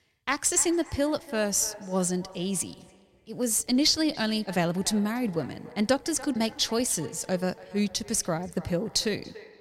Accessing the pill at first wasn't easy. It was initially only available to married women and doctors could make choices over who to prescribe the pill to.